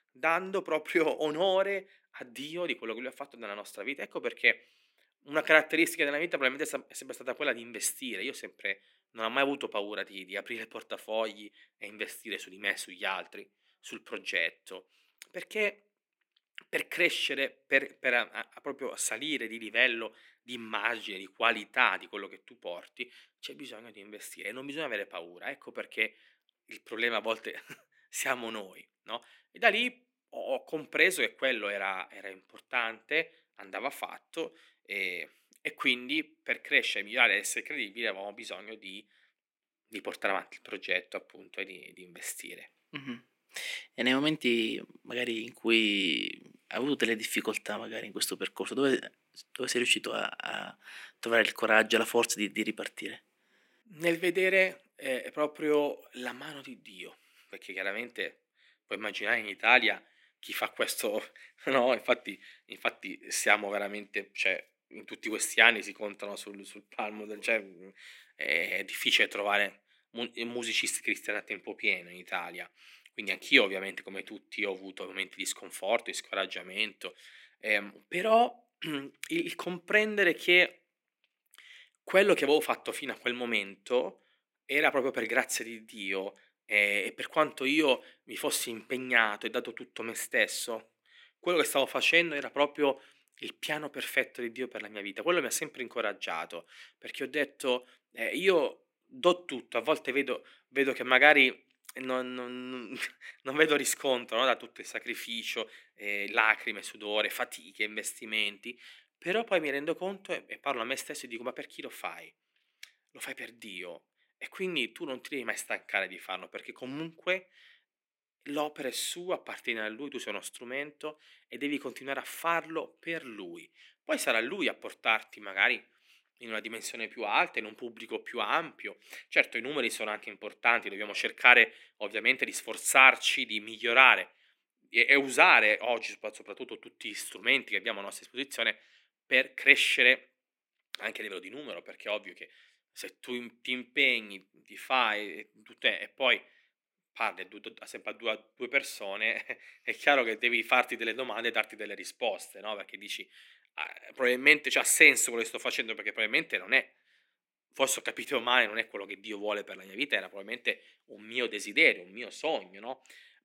dando proprio onore a dio di quello che lui ha fatto nella nostra vita ecco perché una caratteristica della vita probabilmente è sempre stata quella di investire io sempre non ho mai avuto paura di, di aprire portafogli e investire su di me sugli altri sul progetto perché per crescere, per, per a, a, a proprio salire di livello di immagine, di qualità di quello che tu porti, c'è bisogno di investire. Non bisogna avere paura, ecco perché il problema a volte siamo noi, no? E da lì ho compreso che quello era, era importante, andava fatto e, e quindi per crescere e migliorare e essere credibili avevamo bisogno di, di portare avanti il progetto appunto e di, di investire. Mm-hmm e nei momenti magari in cui hai avuto delle difficoltà magari in questo percorso dove, dove sei riuscito a, a trovare il coraggio la forza di, di ripartire? nel vedere è proprio la mano di Dio perché chiaramente puoi immaginare in Italia chi fa questo no? infatti, infatti siamo veramente cioè, in tutti questi anni si contano sul, sul palmo del cioè, è, è difficile trovare musicisti cristiani a tempo pieno in Italia quindi anch'io ovviamente come tutti ho avuto momenti di sconforto, di scoraggiamento, ehm, però il comprendere che quello che avevo fatto fino a quel momento era proprio per grazia di Dio eh, e per quanto io mi fossi impegnato e dato tutto me stesso, quello che stavo facendo era proprio il piano perfetto di Dio per la mia vita. Quello mi ha sempre incoraggiato perché ho detto eh, io do tutto, a volte vedo, vedo che magari non, non, non vedo riscontro no? da tutto il sacrificio, eh, lacrime, sudore, fatiche, investimenti, però poi mi rendo conto e, e parlo a me stesso e dico ma per chi lo fai? Lo fai per Dio e quindi tu non ti devi mai stancare di farlo perché comunque l'opera è sua, appartiene a Lui, tu sei uno strumento e devi continuare a farlo per Lui. Poi sarà Lui a portarti magari... In una dimensione più alta, in un pubblico più ampio, certo, i numeri sono anche importanti, dobbiamo cercare ovviamente di sforzarci di migliorare e, e usare oggi, soprattutto, tutti gli strumenti che abbiamo a nostra disposizione per crescere anche a livello di numero. Perché è ovvio che se tu ti impegni, ti fai, te, e poi parli du, du, sempre a due, a due persone, è chiaro che devi farti delle domande e darti delle risposte, no? perché dici probabilmente cioè, ha senso quello che sto facendo perché probabilmente non è forse ho capito male non è quello che Dio vuole per la mia vita era probabilmente un mio desiderio un mio sogno no